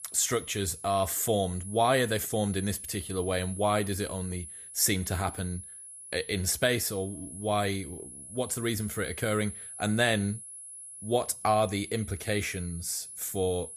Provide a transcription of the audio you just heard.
Structures are formed. Why are they formed in this particular way? And why does it only seem to happen in space or why? What's the reason for it occurring? And then what are the implications for